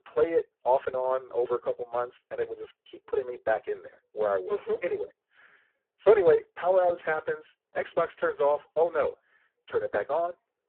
play it off and on over a couple months and it would just keep putting me back in there where i was mm-hmm. anyway so anyway, power outage happens, Xbox turns off. Oh no, turn it back on.